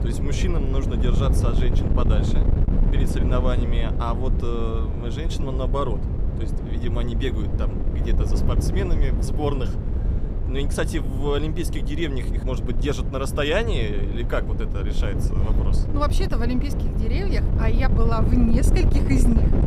то есть мужчинам нужно держаться от женщин подальше перед соревнованиями, а вот женщинам наоборот, то есть, видимо, они бегают там где-то за спортсменами в сборных. Ну, и, кстати, в олимпийских деревнях их, может быть, держат на расстоянии? Или как вот это решается вопрос? Ну, вообще-то в олимпийских деревьях, а я была в нескольких из них,